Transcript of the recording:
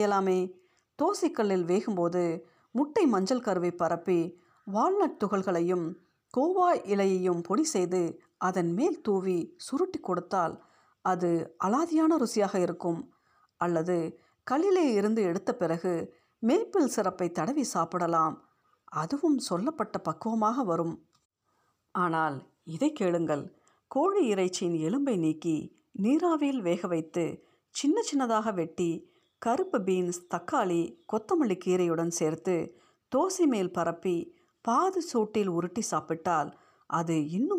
தோசை கல்லில் வேகும்போது முட்டை மஞ்சள் கருவை பரப்பி வால்நட் துகள்களையும் கோவா இலையையும் பொடி செய்து அதன் மேல் தூவி சுருட்டி கொடுத்தால் அது அலாதியான ருசியாக இருக்கும் அல்லது கலிலே இருந்து எடுத்த பிறகு மேய்ப்பில் சிறப்பை தடவி சாப்பிடலாம் அதுவும் சொல்லப்பட்ட பக்குவமாக வரும் ஆனால் இதை கேளுங்கள் கோழி இறைச்சியின் எலும்பை நீக்கி நீராவியில் வேக வைத்து சின்ன சின்னதாக வெட்டி கருப்பு பீன்ஸ் தக்காளி கொத்தமல்லி கீரையுடன் சேர்த்து தோசை மேல் பரப்பி பாது சூட்டில் உருட்டி சாப்பிட்டால் அது